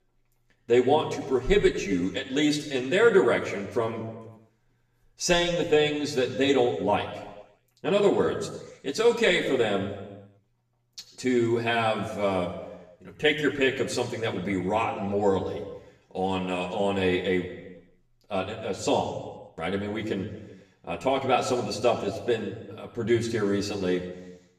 they want to prohibit you, at least in their direction, from saying the things that they don't like. In other words, it's okay for them to have uh, you know take your pick of something that would be rotten morally on uh, on a a, a a song, right? I mean, we can. Uh, talk about some of the stuff that's been uh, produced here recently,